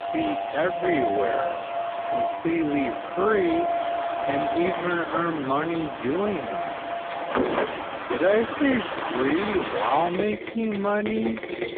everywhere, completely free, and even earn money doing it. Did I say free while making money?